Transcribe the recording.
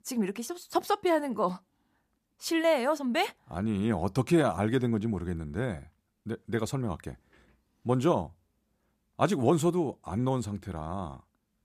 지금 이렇게 섭섭해하는 거. 실례해요 선배. 아니 어떻게 알게 된 건지 모르겠는데 내, 내가 설명할게. 먼저 아직 원서도 안 넣은 상태라